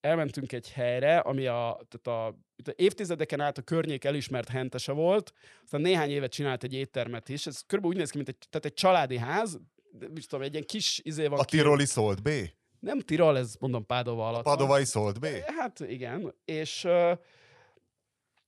elmentünk egy helyre, ami a, tehát a, a, évtizedeken át a környék elismert hentese volt, aztán néhány évet csinált egy éttermet is, ez körülbelül úgy néz ki, mint egy, tehát egy családi ház, de, tudom, egy ilyen kis izé van. A ki. Tiroli szólt B? Nem Tirol, ez mondom Pádóva alatt. Pádóva is szólt B? E, hát igen, és...